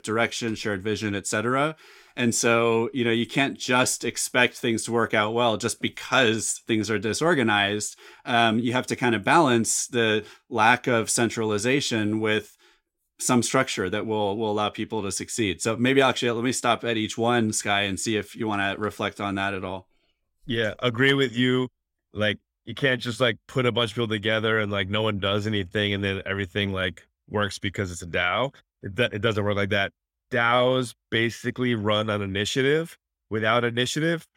direction, shared vision, et etc. And so you know you can't just expect things to work out well just because things are disorganized. Um, you have to kind of balance the lack of centralization with some structure that will will allow people to succeed. So maybe actually let me stop at each one sky and see if you want to reflect on that at all. Yeah, agree with you. Like you can't just like put a bunch of people together and like no one does anything, and then everything like works because it's a DAO. It d- it doesn't work like that. DAOs basically run on initiative. Without initiative,